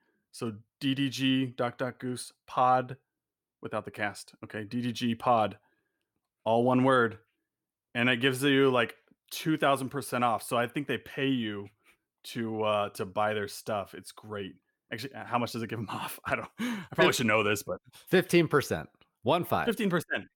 So D D G dot dot goose pod without the cast. Okay. D D G pod. All one word. And it gives you like two thousand percent off. So I think they pay you to uh to buy their stuff. It's great. Actually, how much does it give them off? I don't I probably it's should know this, but fifteen percent. One Fifteen percent.